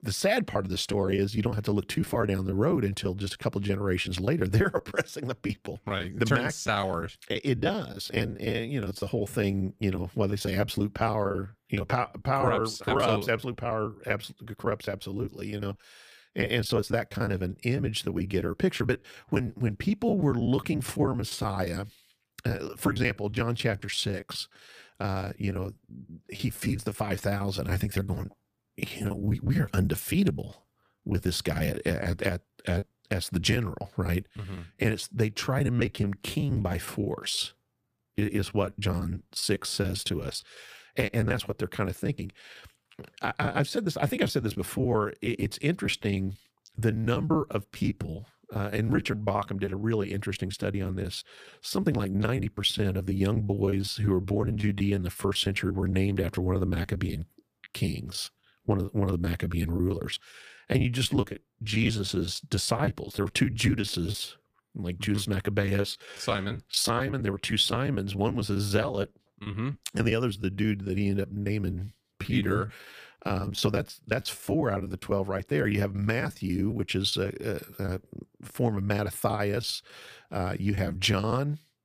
the sad part of the story is you don't have to look too far down the road until just a couple of generations later they're oppressing the people, right? It the turns ma- sour. It, it does, and and you know it's the whole thing. You know why well, they say absolute power, you know pow- power corrupts, corrupts absolute. absolute power absolute, corrupts absolutely. You know, and, and so it's that kind of an image that we get or picture. But when when people were looking for a Messiah. Uh, for example, John chapter six, uh, you know, he feeds the five thousand. I think they're going, you know, we, we are undefeatable with this guy at at at, at, at as the general, right? Mm-hmm. And it's they try to make him king by force, is what John six says to us, and, and that's what they're kind of thinking. I, I've said this. I think I've said this before. It's interesting the number of people. Uh, and Richard Bacham did a really interesting study on this. Something like ninety percent of the young boys who were born in Judea in the first century were named after one of the Maccabean kings, one of the, one of the Maccabean rulers. And you just look at Jesus' disciples. There were two Judases, like Judas mm-hmm. Maccabeus, Simon. Simon. There were two Simons. One was a zealot, mm-hmm. and the other's the dude that he ended up naming Peter. Peter. Um, so that's that's four out of the twelve right there. You have Matthew, which is a, a, a form of Mattathias. Uh, you have John.